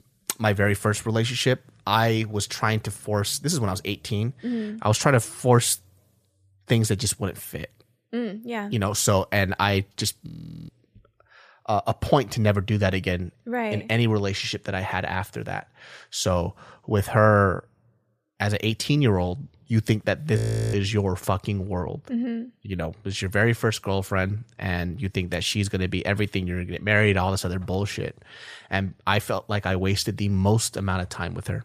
my very first relationship, I was trying to force. This is when I was eighteen. Mm. I was trying to force things that just wouldn't fit. Mm, yeah. You know. So, and I just a, a point to never do that again right. in any relationship that I had after that. So, with her as an eighteen-year-old. You think that this is your fucking world. Mm-hmm. You know, it's your very first girlfriend. And you think that she's gonna be everything, you're gonna get married, all this other bullshit. And I felt like I wasted the most amount of time with her.